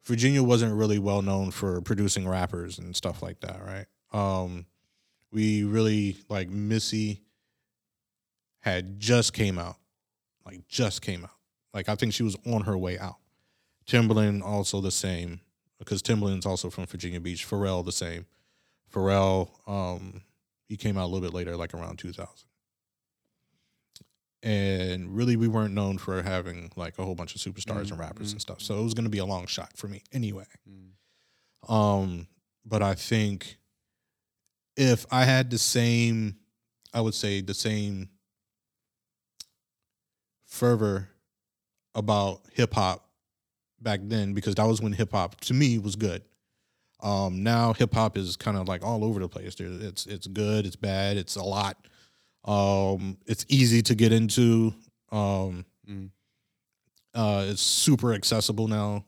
Virginia wasn't really well known for producing rappers and stuff like that, right? Um, we really like Missy had just came out, like just came out. Like, I think she was on her way out. Timberland also the same, because Timberland's also from Virginia Beach. Pharrell the same. Pharrell, um, he came out a little bit later, like around 2000. And really, we weren't known for having like a whole bunch of superstars mm. and rappers mm. and stuff. so it was gonna be a long shot for me anyway. Mm. Um, but I think if I had the same I would say the same fervor about hip-hop back then because that was when hip-hop to me was good um now hip-hop is kind of like all over the place there it's it's good, it's bad, it's a lot. Um, it's easy to get into um mm. uh it's super accessible now